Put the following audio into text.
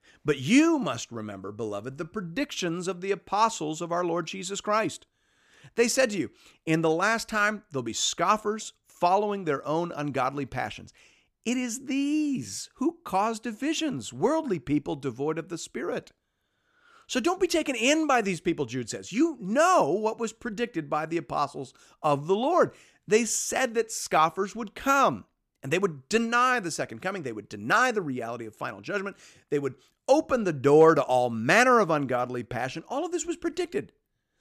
but you must remember beloved the predictions of the apostles of our lord jesus christ they said to you in the last time there'll be scoffers following their own ungodly passions it is these who cause divisions worldly people devoid of the spirit so don't be taken in by these people jude says you know what was predicted by the apostles of the lord they said that scoffers would come and they would deny the second coming they would deny the reality of final judgment they would Open the door to all manner of ungodly passion. All of this was predicted.